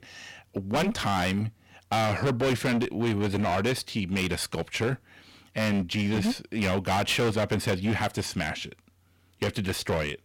One time, uh, her boyfriend he was an artist. He made a sculpture, and Jesus, mm-hmm. you know, God shows up and says, "You have to smash it, you have to destroy it."